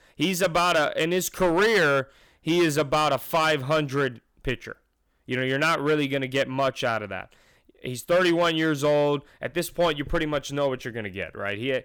he's about a in his career he is about a 500 pitcher you know you're not really going to get much out of that he's 31 years old at this point you pretty much know what you're going to get right he